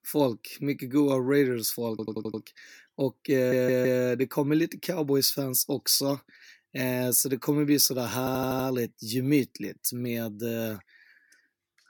folk, mycket goa Raiders-folk. Och uh, det kommer lite cowboys-fans också. Uh, så det kommer bli så där härligt gemytligt med... Uh,